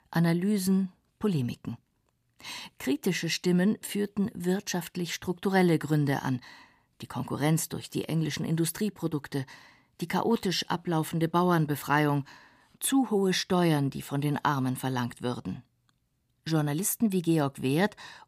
Analysen, Polemiken. Kritische Stimmen führten wirtschaftlich strukturelle Gründe an die Konkurrenz durch die englischen Industrieprodukte, die chaotisch ablaufende Bauernbefreiung, zu hohe Steuern, die von den Armen verlangt würden. Journalisten wie Georg Werth